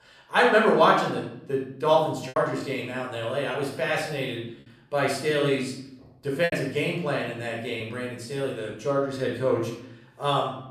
I remember watching the the Dolphins Chargers game out in L.A. I was fascinated by Staley's defensive game plan in that game. Brandon Staley, the Chargers head coach. Um,